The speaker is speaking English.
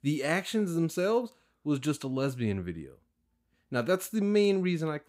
the actions themselves was just a lesbian video now that's the main reason i